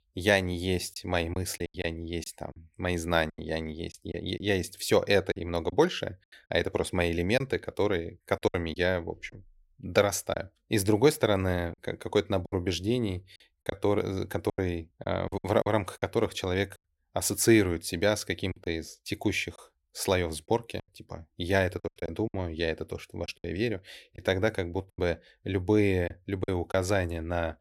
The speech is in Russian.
я не есть мои мысли я не есть там мои знания я не есть я, я есть все это и много больше а это просто мои элементы которые которыми я в общем дорастаю и с другой стороны какой-то набор убеждений который, который в рамках которых человек ассоциирует себя с каким-то из текущих слоев сборки, типа ⁇ я это то, что я думаю, я это то, во что я верю ⁇ И тогда как будто бы любые, любые указания на